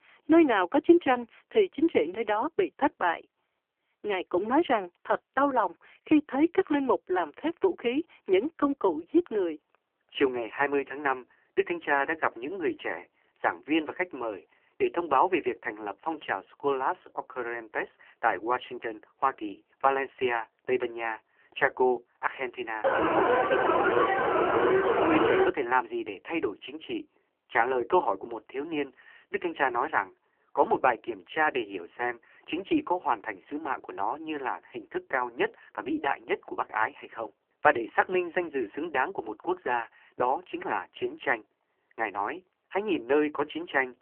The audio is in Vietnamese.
nơi nào có chiến tranh thì chính trị nơi đó bị thất bại. Ngài cũng nói rằng thật đau lòng khi thấy các linh mục làm phép vũ khí, những công cụ giết người. Chiều ngày 20 tháng 5, Đức thánh cha đã gặp những người trẻ, giảng viên và khách mời để thông báo về việc thành lập phong trào Scolas Occurrentes tại Washington, Hoa Kỳ, Valencia, Tây Ban Nha. Chaco, Argentina và Sydney, Úc. Người trẻ có thể làm gì để thay đổi chính trị? Trả lời câu hỏi của một thiếu niên, Đức Thanh Cha nói rằng có một bài kiểm tra để hiểu xem chính trị có hoàn thành sứ mạng của nó như là hình thức cao nhất và vĩ đại nhất của bác ái hay không. Và để xác minh danh dự xứng đáng của một quốc gia, đó chính là chiến tranh. Ngài nói, hãy nhìn nơi có chiến tranh